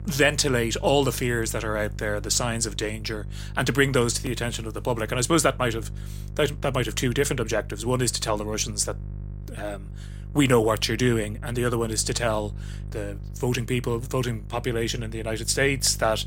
ventilate all the fears that are out there, the signs of danger, and to bring those to the attention of the public and I suppose that might have that that might have two different objectives. one is to tell the Russians that um, we know what you're doing and the other one is to tell the voting people voting population in the United States that